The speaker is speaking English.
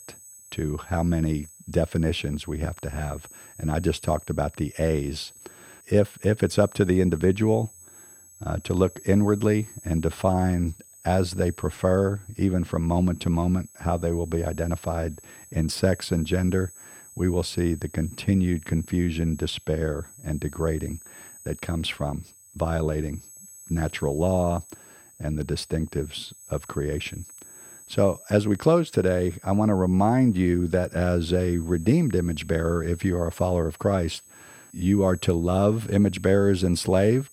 to how many definitions we have to have. And I just talked about the A's. If, if it's up to the individual, uh, to look inwardly and define as they prefer, even from moment to moment, how they will be identified in sex and gender, we will see the continued confusion, despair, and degrading that comes from violating natural law and the distinctives of creation. So, as we close today, I want to remind you that as a redeemed image bearer, if you are a follower of Christ, you are to love image bearers